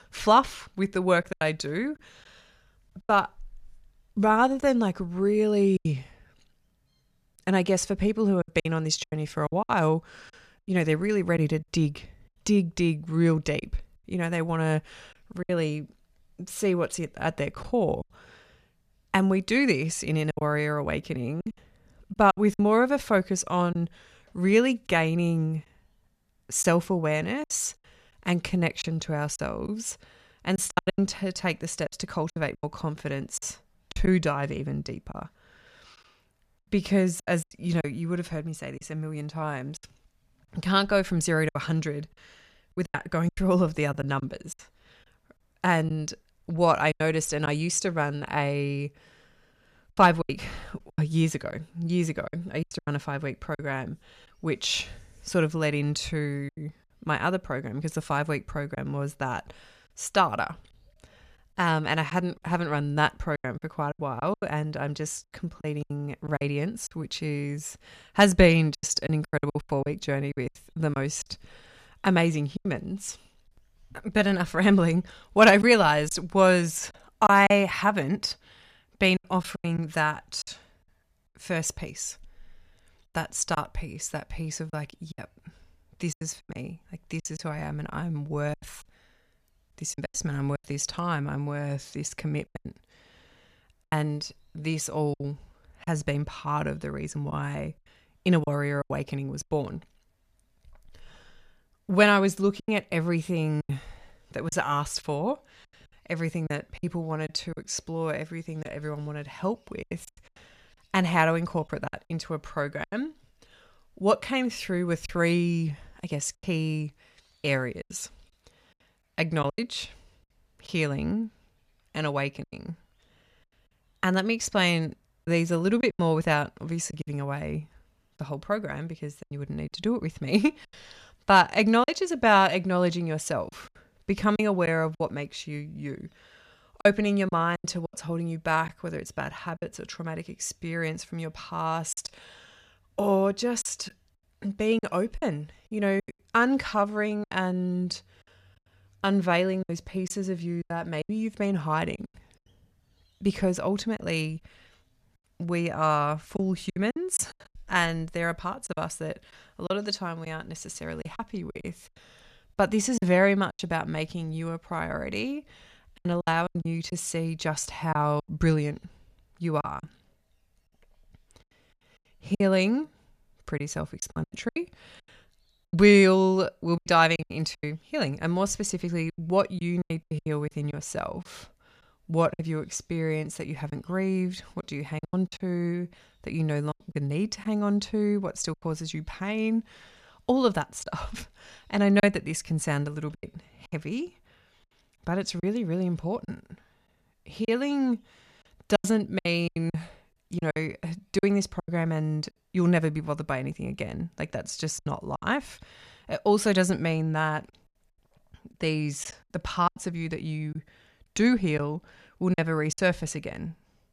fluff with the work that I do. But rather than like really, and I guess for people who have been on this journey for a while, you know, they're really ready to dig. Dig, dig real deep. You know, they want to really see what's at their core. And we do this in Inner Warrior Awakening, but with more of a focus on really gaining self awareness and connection to ourselves and starting to take the steps to cultivate more confidence to dive even deeper. Because, as you know, you would have heard me say this a million times. You can't go from zero to 100 without going through all of the other numbers. And what I noticed, and I used to run a five week, well, years ago, years ago, I used to run a five week program, which sort of led into my other program because the five week program was that starter. Um, and I hadn't haven't run that program for quite a while, and I'm just completing Radiance, which is has been just an incredible four week journey with the most amazing humans. But enough rambling. What I realized was I haven't been offering that first piece, that start piece, that piece of like, yep, this is for me, like this is who I am, and I'm worth. This investment, I'm worth this time, I'm worth this commitment. And this all has been part of the reason why Inner Warrior Awakening was born. When I was looking at everything that was asked for, everything that people wanted to explore, everything that everyone wanted help with, and how to incorporate that into a program, what came through were three, I guess, key areas. Acknowledge, healing, and awakening. And let me explain these a little bit more without obviously giving away the whole program because then you wouldn't need to do it with me. But acknowledge is about acknowledging yourself, becoming aware of what makes you you, opening your mind to what's holding you back, whether it's bad habits or traumatic experience from your past, or just being open, you know, uncovering and. Unveiling those pieces of you that maybe you've been hiding. Because ultimately, we are full humans, and there are parts of us that a lot of the time we aren't necessarily happy with. But this is very much about making you a priority and allowing you to see just how brilliant you are. Healing, pretty self explanatory we'll we'll be diving into healing and more specifically what you need to heal within yourself. What have you experienced that you haven't grieved? What do you hang on to that you no longer need to hang on to? What still causes you pain? All of that stuff. And I know that this can sound a little bit heavy, but it's really really important. Healing doesn't mean you know doing this program and you'll never be bothered by anything again like that's just not life it also doesn't mean that these the parts of you that you do heal will never resurface again